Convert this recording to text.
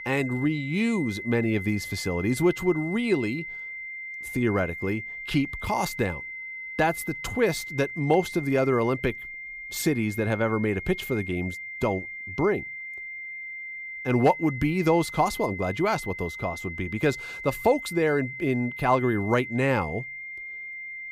and reuse many of these facilities, which would really, theoretically, keep costs down. That's the twist that most of the other Olympic cities that have ever made a pitch for the Games don't bring and what would be those costs well i'm glad you asked what those costs would be because the folks there in, in calgary right now